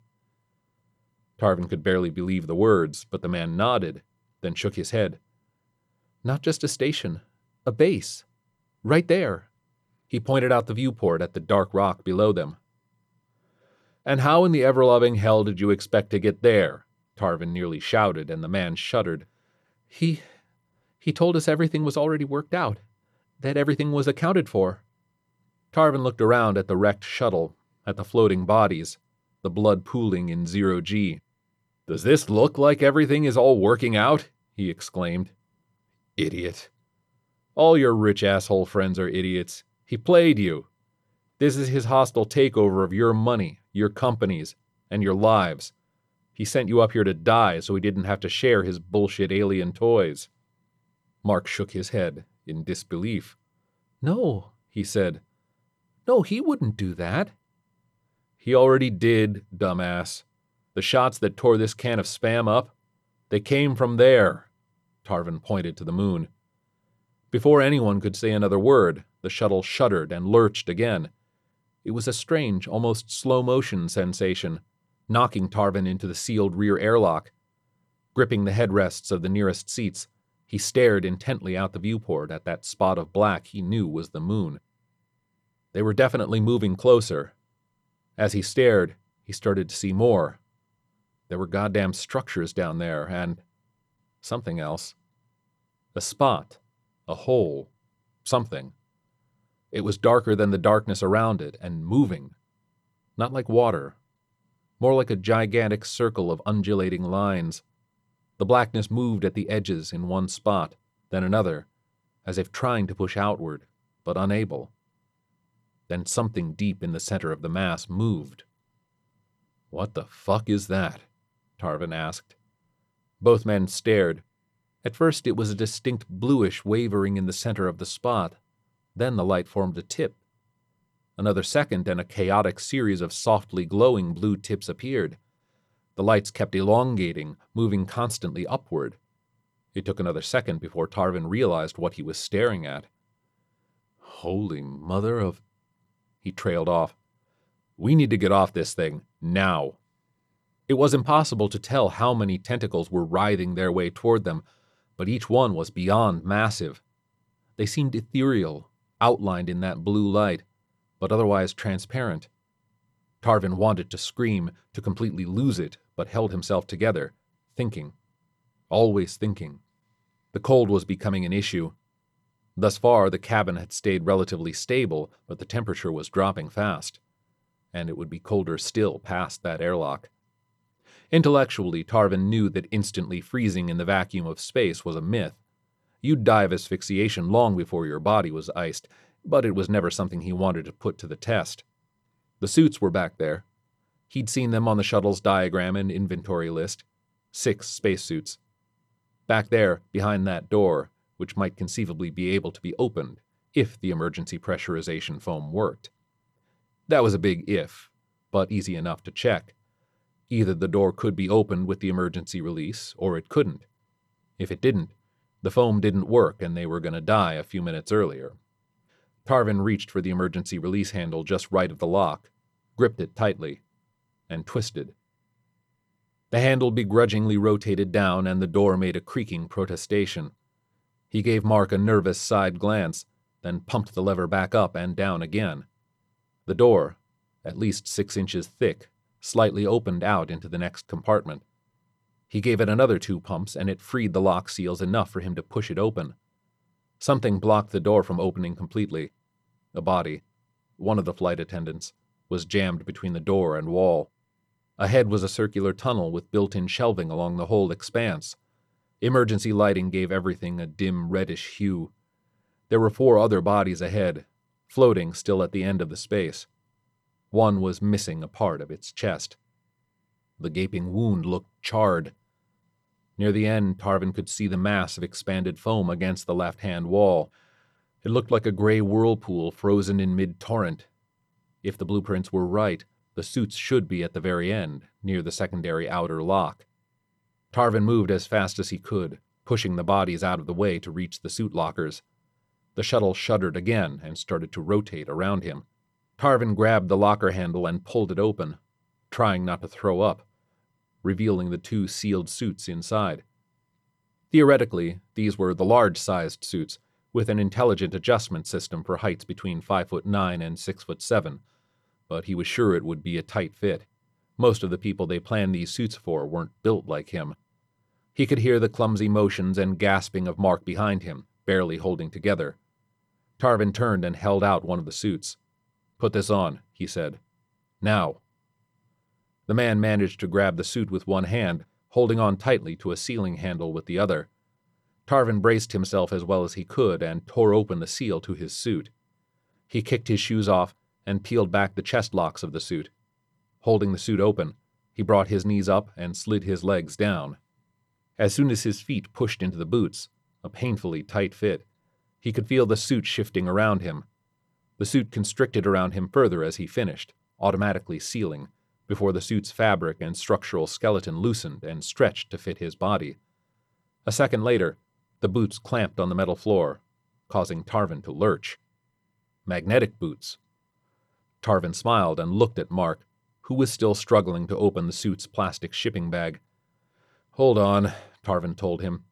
Tarvin could barely believe the words, but the man nodded, then shook his head. Not just a station, a base. Right there. He pointed out the viewport at the dark rock below them. And how in the ever loving hell did you expect to get there? Tarvin nearly shouted, and the man shuddered. He. he told us everything was already worked out, that everything was accounted for. Tarvin looked around at the wrecked shuttle, at the floating bodies, the blood pooling in zero-g. Does this look like everything is all working out? he exclaimed. Idiot. All your rich asshole friends are idiots. He played you. This is his hostile takeover of your money, your companies, and your lives. He sent you up here to die so he didn't have to share his bullshit alien toys. Mark shook his head in disbelief. No, he said. No, he wouldn't do that. He already did, dumbass. The shots that tore this can of spam up? They came from there. Tarvin pointed to the moon. Before anyone could say another word, the shuttle shuddered and lurched again. It was a strange, almost slow motion sensation, knocking Tarvin into the sealed rear airlock. Gripping the headrests of the nearest seats, he stared intently out the viewport at that spot of black he knew was the moon. They were definitely moving closer. As he stared, he started to see more. There were goddamn structures down there, and. something else. A spot. a hole. something. It was darker than the darkness around it, and moving. Not like water. More like a gigantic circle of undulating lines. The blackness moved at the edges in one spot, then another, as if trying to push outward, but unable. Then something deep in the center of the mass moved. What the fuck is that? Tarvin asked. Both men stared. At first, it was a distinct bluish wavering in the center of the spot. Then the light formed a tip. Another second, and a chaotic series of softly glowing blue tips appeared. The lights kept elongating, moving constantly upward. It took another second before Tarvin realized what he was staring at. Holy mother of. He trailed off. We need to get off this thing, now! It was impossible to tell how many tentacles were writhing their way toward them, but each one was beyond massive. They seemed ethereal, outlined in that blue light, but otherwise transparent. Tarvin wanted to scream, to completely lose it, but held himself together, thinking, always thinking. The cold was becoming an issue. Thus far, the cabin had stayed relatively stable, but the temperature was dropping fast, and it would be colder still past that airlock. Intellectually, Tarvin knew that instantly freezing in the vacuum of space was a myth. You'd die of asphyxiation long before your body was iced, but it was never something he wanted to put to the test. The suits were back there. He'd seen them on the shuttle's diagram and inventory list six spacesuits. Back there, behind that door, which might conceivably be able to be opened if the emergency pressurization foam worked. That was a big if, but easy enough to check. Either the door could be opened with the emergency release, or it couldn't. If it didn't, the foam didn't work and they were gonna die a few minutes earlier. Tarvin reached for the emergency release handle just right of the lock, gripped it tightly, and twisted. The handle begrudgingly rotated down and the door made a creaking protestation. He gave Mark a nervous side glance, then pumped the lever back up and down again. The door, at least six inches thick, Slightly opened out into the next compartment. He gave it another two pumps, and it freed the lock seals enough for him to push it open. Something blocked the door from opening completely. A body, one of the flight attendants, was jammed between the door and wall. Ahead was a circular tunnel with built in shelving along the whole expanse. Emergency lighting gave everything a dim reddish hue. There were four other bodies ahead, floating still at the end of the space. One was missing a part of its chest. The gaping wound looked charred. Near the end, Tarvin could see the mass of expanded foam against the left hand wall. It looked like a gray whirlpool frozen in mid torrent. If the blueprints were right, the suits should be at the very end, near the secondary outer lock. Tarvin moved as fast as he could, pushing the bodies out of the way to reach the suit lockers. The shuttle shuddered again and started to rotate around him. Tarvin grabbed the locker handle and pulled it open, trying not to throw up, revealing the two sealed suits inside. Theoretically, these were the large sized suits, with an intelligent adjustment system for heights between five foot nine and six foot seven, but he was sure it would be a tight fit. Most of the people they planned these suits for weren't built like him. He could hear the clumsy motions and gasping of Mark behind him, barely holding together. Tarvin turned and held out one of the suits put this on he said now the man managed to grab the suit with one hand holding on tightly to a ceiling handle with the other tarvin braced himself as well as he could and tore open the seal to his suit he kicked his shoes off and peeled back the chest locks of the suit holding the suit open he brought his knees up and slid his legs down as soon as his feet pushed into the boots a painfully tight fit he could feel the suit shifting around him the suit constricted around him further as he finished, automatically sealing, before the suit's fabric and structural skeleton loosened and stretched to fit his body. A second later, the boots clamped on the metal floor, causing Tarvin to lurch. Magnetic boots. Tarvin smiled and looked at Mark, who was still struggling to open the suit's plastic shipping bag. Hold on, Tarvin told him,